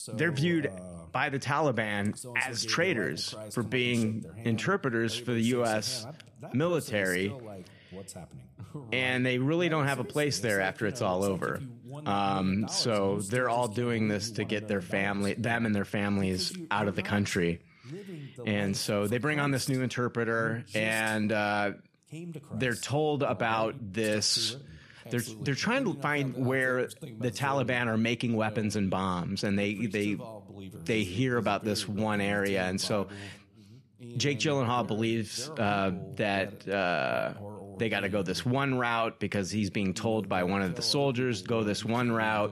they're viewed by the taliban as traitors for being interpreters for the u.s. military. and they really don't have a place there after it's all over. Um, so they're all doing this to get their family, them and their families out of the country. And so they bring on this new interpreter and, uh, they're told about this. They're, they're trying to find where the Taliban are making weapons and bombs. And they, they, they hear about this one area. And so Jake Gyllenhaal believes, uh, that, uh, they got to go this one route because he's being told by one of the soldiers, go this one